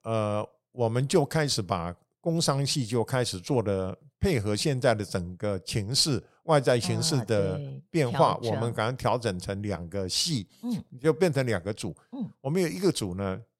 呃，我们就开始把。工商系就开始做了，配合现在的整个情势、外在形势的变化，我们刚刚调整成两个系，就变成两个组，我们有一个组呢